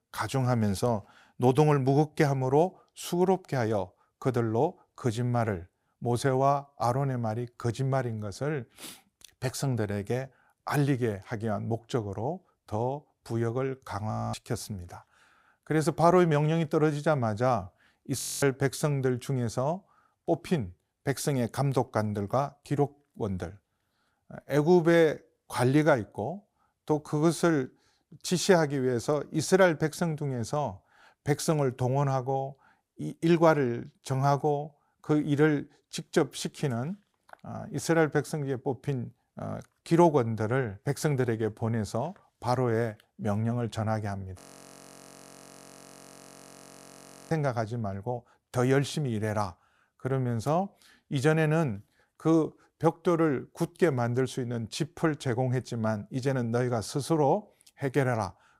가중하면서 노동을 무겁게 함으로 수그럽게 하여 그들로 거짓말을 모세와 아론의 말이 거짓말인 것을 백성들에게 알리게 하기 위한 목적으로 더 부역을 강화시켰습니다. 그래서 바로의 명령이 떨어지자마자 이스라엘 백성들 중에서 뽑힌 백성의 감독관들과 기록원들, 애국의 관리가 있고 또 그것을 지시하기 위해서 이스라엘 백성 중에서 백성을 동원하고 일과를 정하고 그 일을 직접 시키는 이스라엘 백성에게 뽑힌 기록원들을 백성들에게 보내서 바로의 명령을 전하게 합니다. 생각하지 말고 더 열심히 일해라. 그러면서 이전에는 그 벽돌을 굳게 만들 수 있는 집을 제공했지만 이제는 너희가 스스로 해결해라.